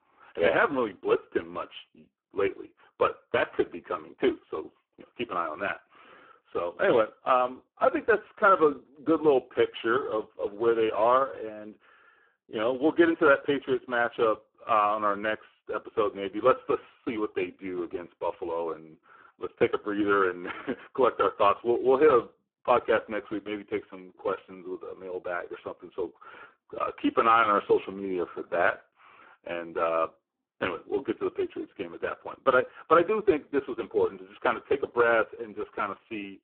yeah. they haven't really blitzed him much lately but that could be coming too so you know keep an eye on that so anyway um, i think that's kind of a good little picture of, of where they are and you know we'll get into that patriots matchup uh, on our next episode maybe let's let's see what they do against buffalo and let's take a breather and collect our thoughts we'll we'll hit a Podcast next week, maybe take some questions with a mailbag or something. So uh, keep an eye on our social media for that. And uh, anyway, we'll get to the Patriots game at that point. But I, but I do think this was important to just kind of take a breath and just kind of see,